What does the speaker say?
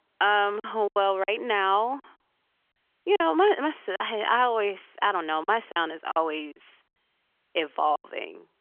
um, well right now you know my, my i always i don't know my sound is always evolving